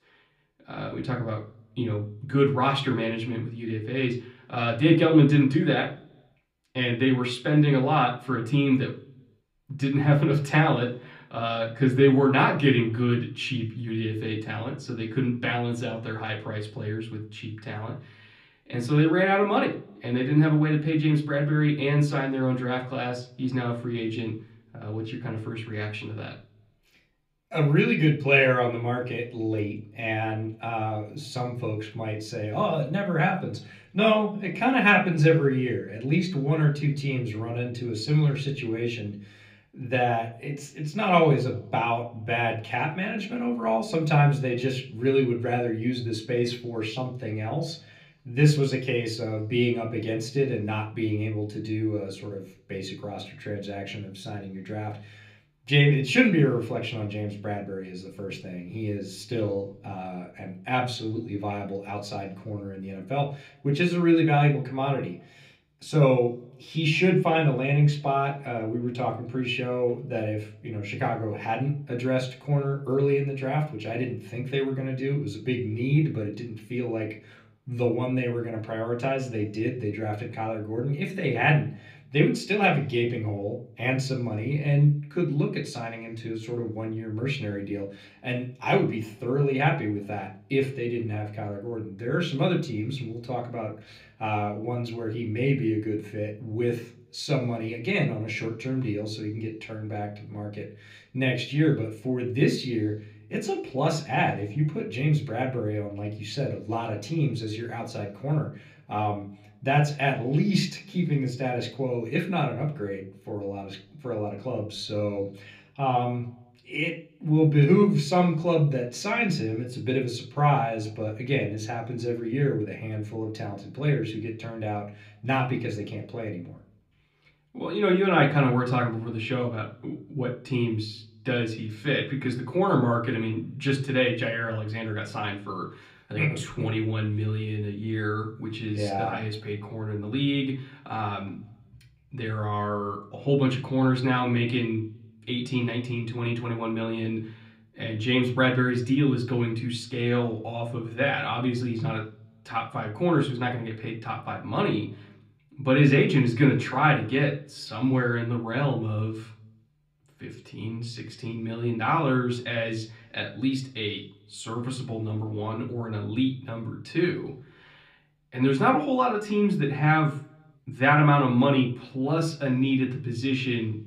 uh, we talk about you know, good roster management with UDFAs, uh, Dave Gettleman didn't do that. And they were spending a lot for a team that didn't have enough talent because uh, they were not getting good, cheap UDFA talent. So they couldn't balance out their high price players with cheap talent. And so they ran out of money and they didn't have a way to pay James Bradbury and sign their own draft class. He's now a free agent. Uh, what's your kind of first reaction to that? A really good player on the market late, and uh, some folks might say, "Oh, it never happens." No, it kind of happens every year. At least one or two teams run into a similar situation. That it's it's not always about bad cap management overall. Sometimes they just really would rather use the space for something else. This was a case of being up against it and not being able to do a sort of basic roster transaction of signing your draft. James it shouldn't be a reflection on James Bradbury is the first thing. He is still uh, an absolutely viable outside corner in the NFL, which is a really valuable commodity. So he should find a landing spot. Uh, we were talking pre-show that if you know Chicago hadn't addressed corner early in the draft, which I didn't think they were gonna do, it was a big need, but it didn't feel like the one they were going to prioritize they did they drafted kyler gordon if they hadn't they would still have a gaping hole and some money and could look at signing him to a sort of one year mercenary deal and i would be thoroughly happy with that if they didn't have kyler gordon there are some other teams and we'll talk about uh ones where he may be a good fit with some money again on a short term deal so he can get turned back to the market next year but for this year it's a plus add if you put James Bradbury on, like you said, a lot of teams as your outside corner. Um, that's at least keeping the status quo, if not an upgrade for a lot of for a lot of clubs. So, um, it will behoove some club that signs him. It's a bit of a surprise, but again, this happens every year with a handful of talented players who get turned out not because they can't play anymore. Well, you know, you and I kind of were talking before the show about what teams does he fit because the corner market I mean just today Jair Alexander got signed for I think 21 million a year which is yeah. the highest paid corner in the league um, there are a whole bunch of corners now making 18 19 20 21 million and James Bradbury's deal is going to scale off of that obviously he's not a top five corner so he's not going to get paid top five money but his agent is gonna try to get somewhere in the realm of 15-16 million dollars as at least a serviceable number 1 or an elite number 2. And there's not a whole lot of teams that have that amount of money plus a need at the position